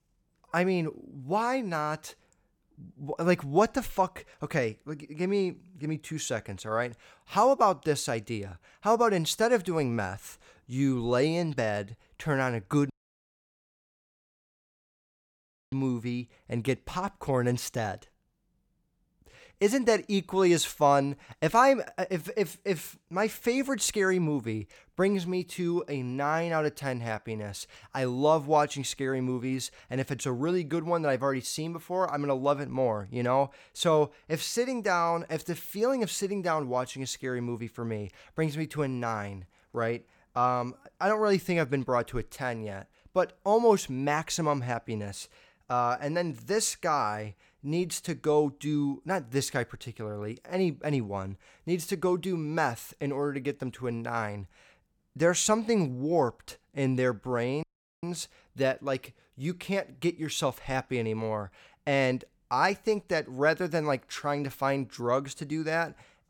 I mean, why not? Like what the fuck? Okay, like, give me give me two seconds. All right. How about this idea? How about instead of doing meth, you lay in bed, turn on a good movie, and get popcorn instead. Isn't that equally as fun? If I'm if if if my favorite scary movie brings me to a 9 out of 10 happiness, I love watching scary movies and if it's a really good one that I've already seen before, I'm going to love it more, you know? So, if sitting down, if the feeling of sitting down watching a scary movie for me brings me to a 9, right? Um I don't really think I've been brought to a 10 yet, but almost maximum happiness. Uh and then this guy needs to go do not this guy particularly any anyone needs to go do meth in order to get them to a nine there's something warped in their brains that like you can't get yourself happy anymore and i think that rather than like trying to find drugs to do that